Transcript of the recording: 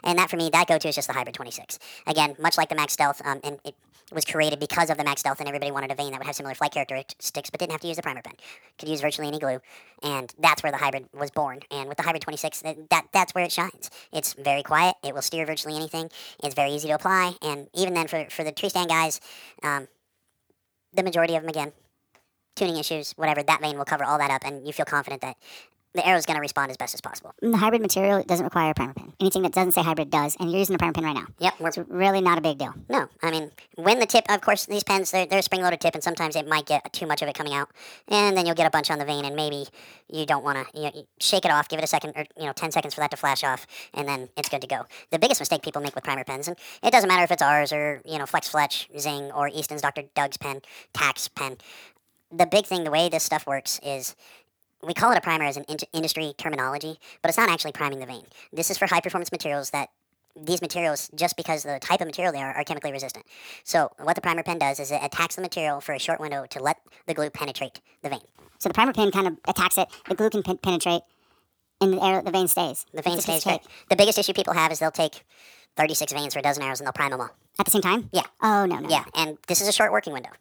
and that for me, that go to is just the hybrid twenty six. Again, much like the max stealth, um, and it was created because of the max stealth, and everybody wanted a vein that would have similar flight characteristics, but didn't have to use the primer pen. Could use virtually any glue. And that's where the hybrid was born. And with the hybrid twenty six, that that's where it shines. It's very quiet. It will steer virtually anything. It's very easy to apply. And even then, for for the tree stand guys, um, the majority of them again, tuning issues, whatever, that vein will cover all that up, and you feel confident that. The arrow is going to respond as best as possible. The hybrid material doesn't require a primer pin. Anything that doesn't say hybrid does, and you're using a primer pin right now. Yep, we're it's p- really not a big deal. No, I mean when the tip, of course, these pens they're they're a spring loaded tip, and sometimes it might get too much of it coming out, and then you'll get a bunch on the vein, and maybe you don't want to. You, you, Shake it off, give it a second or you know, 10 seconds for that to flash off, and then it's good to go. The biggest mistake people make with primer pens, and it doesn't matter if it's ours or you know, Flex Fletch Zing or Easton's Dr. Doug's pen, Tax pen. The big thing, the way this stuff works, is we call it a primer as an in industry terminology, but it's not actually priming the vein. This is for high performance materials that. These materials, just because of the type of material they are, are chemically resistant. So, what the primer pen does is it attacks the material for a short window to let the glue penetrate the vein. So the primer pen kind of attacks it. The glue can pen- penetrate, and the arrow, the vein stays. The vein stays. The biggest issue people have is they'll take thirty-six veins for a dozen arrows and they'll prime them all at the same time. Yeah. Oh no! No. Yeah, no. and this is a short working window.